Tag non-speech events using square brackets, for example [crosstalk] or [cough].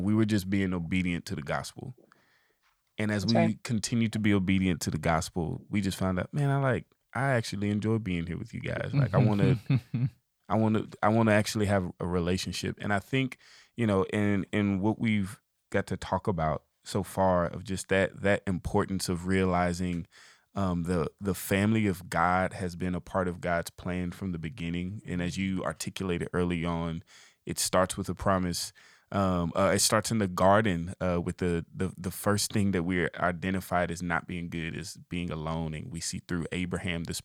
we were just being obedient to the gospel and as That's we right. continue to be obedient to the gospel we just found out man I like I actually enjoy being here with you guys like mm-hmm. I, wanna, [laughs] I wanna I wanna I want to actually have a relationship and I think you know and in what we've got to talk about so far of just that that importance of realizing um, the the family of God has been a part of God's plan from the beginning and as you articulated early on it starts with a promise um, uh, it starts in the garden uh, with the, the the first thing that we're identified as not being good is being alone and we see through Abraham this